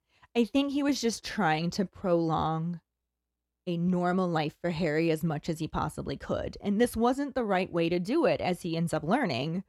I think he was just trying to prolong a normal life for Harry as much as he possibly could. And this wasn't the right way to do it, as he ends up learning